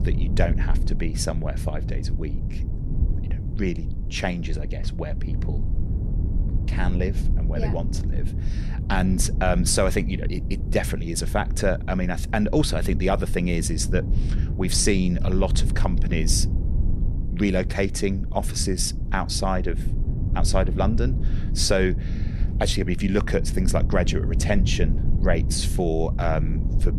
that you don't have to be somewhere five days a week really changes i guess where people can live and where yeah. they want to live and um so i think you know it, it definitely is a factor i mean I th- and also i think the other thing is is that we've seen a lot of companies relocating offices outside of outside of london so Actually, if you look at things like graduate retention rates for um, for,